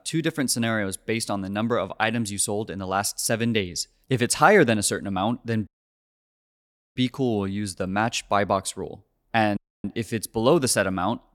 two different scenarios based on the number of items you sold in the last seven days. If it's higher than a certain amount, then BeCool will use the match buy box rule, and if it's below the set amount,